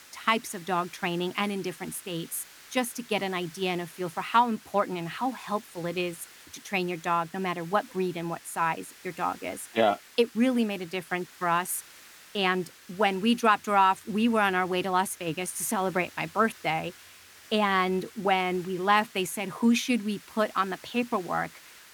types of dog training and in different states, just to get an idea and a feel for how important and how helpful it is to train your dog, no matter what breed and what size your dog is. Yeah. It really made a difference for us. And when we dropped her off, we were on our way to Las Vegas to celebrate my birthday and when we left they said who should we put on the paperwork